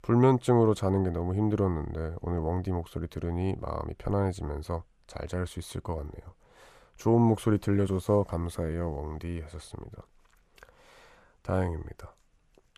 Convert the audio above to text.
불면증으로 자는 게 너무 힘들었는데, 오늘 왕디 목소리 들으니 마음이 편안해지면서 잘잘수 있을 것 같네요. 좋은 목소리 들려줘서 감사해요. 왕디 하셨습니다. 다행입니다.